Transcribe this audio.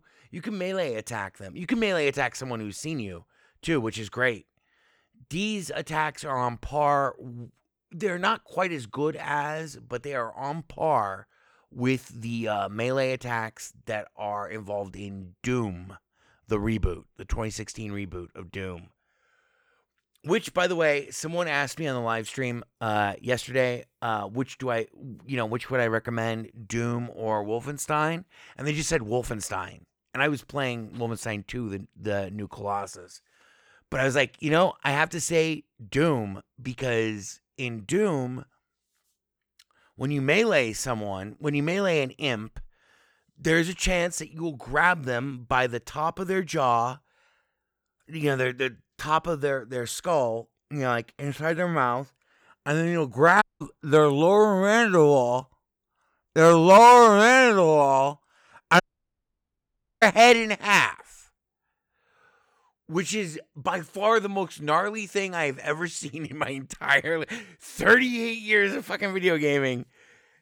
you can melee attack them. You can melee attack someone who's seen you too, which is great. These attacks are on par. They're not quite as good as, but they are on par with the uh, melee attacks that are involved in Doom, the reboot, the 2016 reboot of Doom. Which, by the way, someone asked me on the live stream uh, yesterday, uh, which do I, you know, which would I recommend, Doom or Wolfenstein? And they just said Wolfenstein, and I was playing Wolfenstein Two, the the new Colossus, but I was like, you know, I have to say Doom because. In Doom, when you melee someone, when you melee an imp, there is a chance that you will grab them by the top of their jaw. You know the the top of their their skull. You know, like inside their mouth, and then you'll grab their lower mandible, their lower mandible, and their head in half. Which is by far the most gnarly thing I've ever seen in my entire li- 38 years of fucking video gaming.